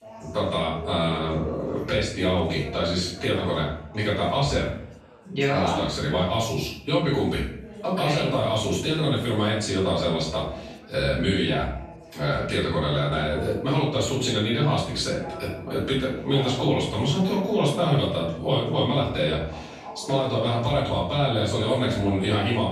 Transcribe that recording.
tota, äh, pesti auki. Tai siis tietokone, mikä tämä Acer? Joo. Muistaakseni vai Asus? jompikumpi. kumpi? Okay. Acer tai Asus. Tietokonefirma etsii jotain sellaista äh, myyjää tietokoneelle ja näin, että et mä haluttaisiin sut sinne niiden haastikseen, että et, et, et, miltäs kuulostaa. Mä sanoin, että joo, kuulostaa hyvältä, että voi, voi mä lähtee. ja Sitten mä laitoin vähän parempaa päälle ja se oli onneksi mun ihan hima,